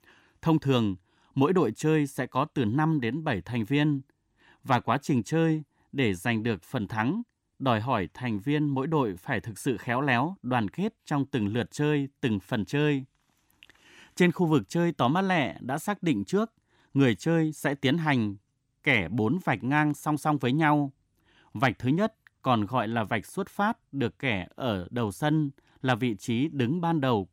Thông thường, mỗi đội chơi sẽ có từ 5 đến 7 thành viên. Và quá trình chơi, để giành được phần thắng, đòi hỏi thành viên mỗi đội phải thực sự khéo léo, đoàn kết trong từng lượt chơi, từng phần chơi. Trên khu vực chơi tóm mắt lẹ đã xác định trước Người chơi sẽ tiến hành kẻ 4 vạch ngang song song với nhau. Vạch thứ nhất còn gọi là vạch xuất phát được kẻ ở đầu sân là vị trí đứng ban đầu